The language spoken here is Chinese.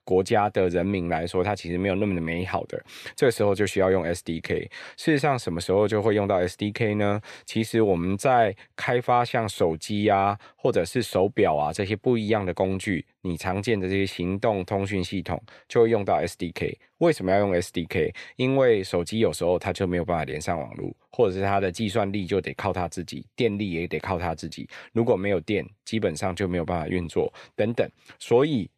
国家的人民来说，它其实没有那么的美好的。这个时候就需要用 SDK。事实上，什么时候就会用到 SDK 呢？其实我们在开发像手机呀、啊，或者是手表啊这些不一样的工具，你常见的这些行动通讯系统，就会用到 SDK。为什么要用 SDK？因为手机有时候它就没有办法连上网络，或者是它的计算力就得靠它自己，电力也得靠它自己。如果没有电，基本上就没有办法运作等等。所以